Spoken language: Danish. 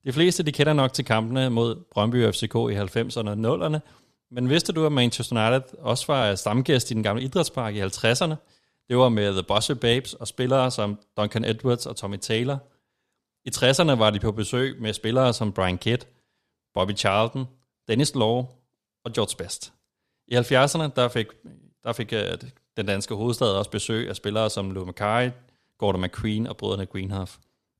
De fleste de kender nok til kampene mod Brøndby og FCK i 90'erne og 00'erne, men vidste du, at Manchester United også var stamgæst i den gamle idrætspark i 50'erne? Det var med The Bossy Babes og spillere som Duncan Edwards og Tommy Taylor. I 60'erne var de på besøg med spillere som Brian Kidd, Bobby Charlton, Dennis Law og George Best. I 70'erne der fik, der fik den danske hovedstad også besøg af spillere som Lou McCarrey, Gordon McQueen og brødrene Greenhoff.